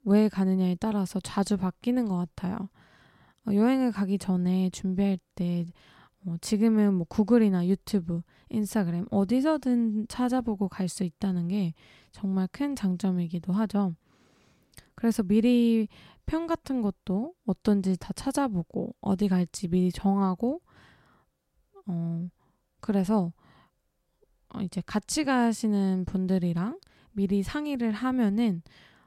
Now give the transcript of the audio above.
왜 가느냐에 따라서 자주 바뀌는 것 같아요. 여행을 가기 전에 준비할 때, 지금은 뭐 구글이나 유튜브, 인스타그램 어디서든 찾아보고 갈수 있다는 게 정말 큰 장점이기도 하죠. 그래서 미리 편 같은 것도 어떤지 다 찾아보고 어디 갈지 미리 정하고, 어 그래서 어 이제 같이 가시는 분들이랑 미리 상의를 하면은